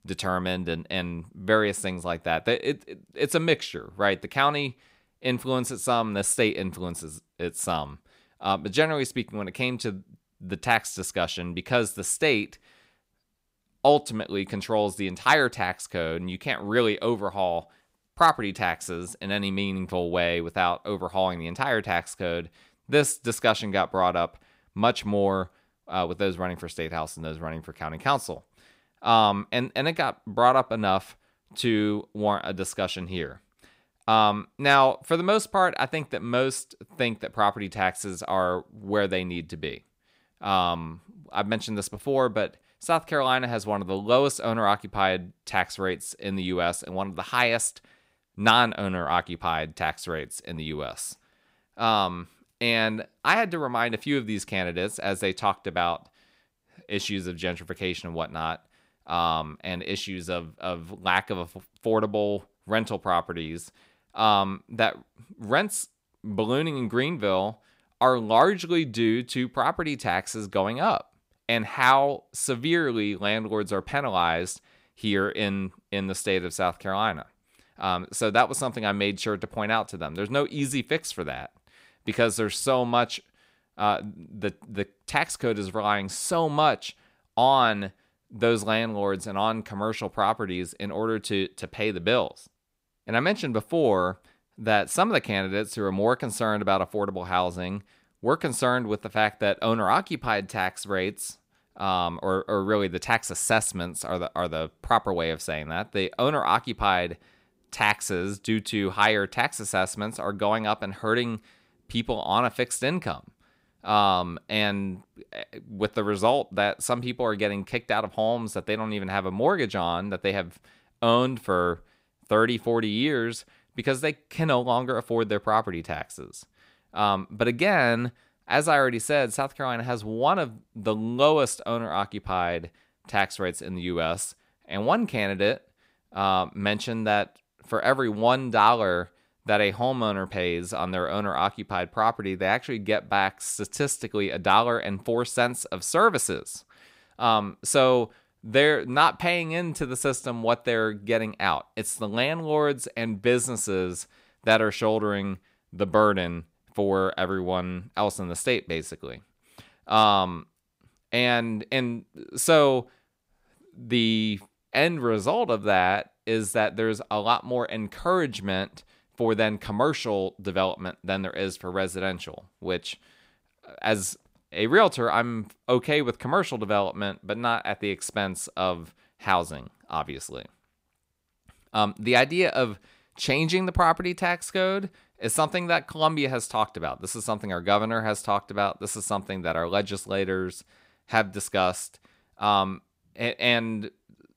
determined and, and various things like that. It, it, it's a mixture, right? The county influences some, the state influences it some. Uh, but generally speaking, when it came to the tax discussion, because the state ultimately controls the entire tax code and you can't really overhaul property taxes in any meaningful way without overhauling the entire tax code. This discussion got brought up much more uh, with those running for state house and those running for county council, um, and and it got brought up enough to warrant a discussion here. Um, now, for the most part, I think that most think that property taxes are where they need to be. Um, I've mentioned this before, but South Carolina has one of the lowest owner-occupied tax rates in the U.S. and one of the highest non-owner-occupied tax rates in the U.S. Um, and I had to remind a few of these candidates as they talked about issues of gentrification and whatnot, um, and issues of, of lack of affordable rental properties, um, that rents ballooning in Greenville are largely due to property taxes going up and how severely landlords are penalized here in, in the state of South Carolina. Um, so that was something I made sure to point out to them. There's no easy fix for that. Because there's so much, uh, the the tax code is relying so much on those landlords and on commercial properties in order to to pay the bills. And I mentioned before that some of the candidates who are more concerned about affordable housing were concerned with the fact that owner occupied tax rates, um, or, or really the tax assessments are the are the proper way of saying that the owner occupied taxes due to higher tax assessments are going up and hurting. People on a fixed income. Um, and with the result that some people are getting kicked out of homes that they don't even have a mortgage on, that they have owned for 30, 40 years, because they can no longer afford their property taxes. Um, but again, as I already said, South Carolina has one of the lowest owner occupied tax rates in the US. And one candidate uh, mentioned that for every $1. That a homeowner pays on their owner occupied property, they actually get back statistically a dollar and four cents of services. Um, so they're not paying into the system what they're getting out. It's the landlords and businesses that are shouldering the burden for everyone else in the state, basically. Um, and, and so the end result of that is that there's a lot more encouragement. For then commercial development than there is for residential, which, as a realtor, I'm okay with commercial development, but not at the expense of housing, obviously. Um, the idea of changing the property tax code is something that Columbia has talked about. This is something our governor has talked about. This is something that our legislators have discussed. Um, and